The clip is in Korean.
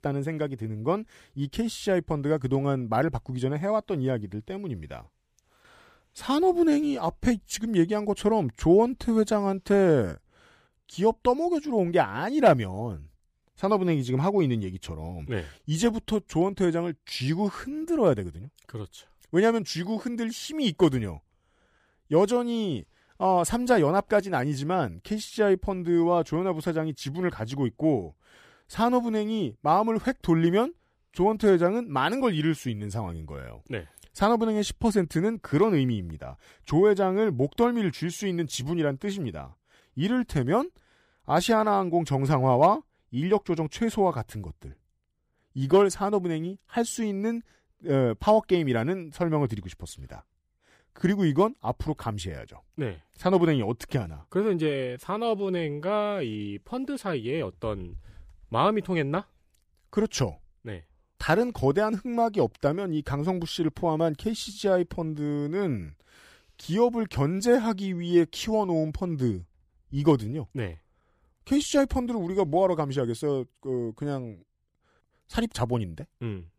생각이 드는 건, 이 KCI 펀드가 그동안 말을 바꾸기 전에 해왔던 이야기들 때문입니다. 산업은행이 앞에 지금 얘기한 것처럼 조원태 회장한테 기업 떠먹여주러 온게 아니라면, 산업은행이 지금 하고 있는 얘기처럼. 네. 이제부터 조원태 회장을 쥐고 흔들어야 되거든요. 그렇죠. 왜냐면 하 쥐고 흔들 힘이 있거든요. 여전히, 어, 삼자연합까지는 아니지만, KCGI 펀드와 조연아 부사장이 지분을 가지고 있고, 산업은행이 마음을 획 돌리면 조원태 회장은 많은 걸 잃을 수 있는 상황인 거예요. 네. 산업은행의 10%는 그런 의미입니다. 조회장을 목덜미를 줄수 있는 지분이란 뜻입니다. 이를테면, 아시아나 항공 정상화와 인력조정 최소화 같은 것들. 이걸 산업은행이 할수 있는, 파워게임이라는 설명을 드리고 싶었습니다. 그리고 이건 앞으로 감시해야죠. 네. 산업은행이 어떻게 하나. 그래서 이제 산업은행과 이 펀드 사이에 어떤 마음이 통했나? 그렇죠. 네. 다른 거대한 흑막이 없다면 이 강성부 씨를 포함한 KCGI 펀드는 기업을 견제하기 위해 키워놓은 펀드 이거든요. 네. 케이스 이펀드를 우리가 뭐 하러 감시하겠어요. 그 그냥 사립 자본인데. 음.